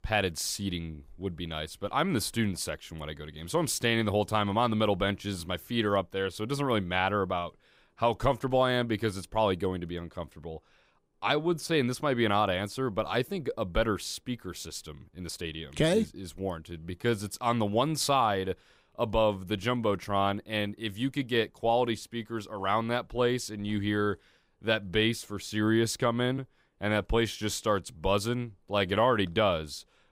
padded seating would be nice, but I'm in the student section when I go to games. So I'm standing the whole time. I'm on the middle benches. My feet are up there. So it doesn't really matter about how comfortable I am because it's probably going to be uncomfortable. I would say, and this might be an odd answer, but I think a better speaker system in the stadium is, is warranted because it's on the one side above the Jumbotron. And if you could get quality speakers around that place and you hear that bass for Sirius come in. And that place just starts buzzing like it already does.